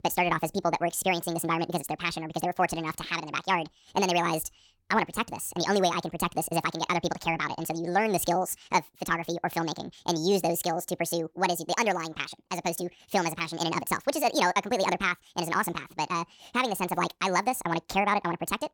but started off as people that were experiencing this environment because it's their passion or because they were fortunate enough to have it in their backyard. And then they realized i want to protect this and the only way i can protect this is if i can get other people to care about it and so you learn the skills of photography or filmmaking and use those skills to pursue what is the underlying passion as opposed to film as a passion in and of itself which is a you know a completely other path and is an awesome path but uh, having the sense of like i love this i want to care about it i want to protect it